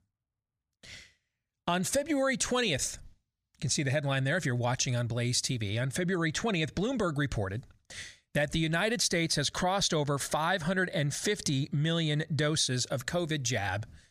On February 20th, you can see the headline there if you're watching on Blaze TV. On February 20th, Bloomberg reported. That the United States has crossed over 550 million doses of COVID jab